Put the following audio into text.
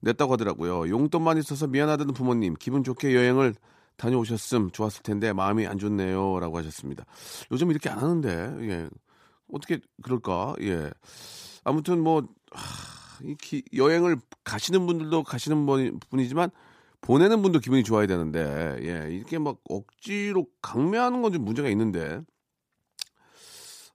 냈다고 하더라고요. 용돈 만있어서 미안하다는 부모님 기분 좋게 여행을 다녀오셨음 좋았을 텐데 마음이 안 좋네요라고 하셨습니다. 요즘 이렇게 안 하는데 예. 어떻게 그럴까? 예. 아무튼 뭐. 하... 여행을 가시는 분들도 가시는 분이지만 보내는 분도 기분이 좋아야 되는데 예. 이렇게 막 억지로 강매하는건좀 문제가 있는데